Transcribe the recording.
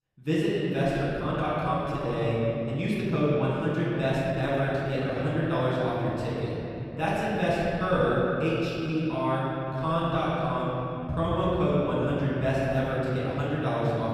visit investorcon.com today and use the code 100BESTEVER to get $100 off your ticket that's investher h-e-r-con dot com promo code one hundred best ever to get a hundred dollars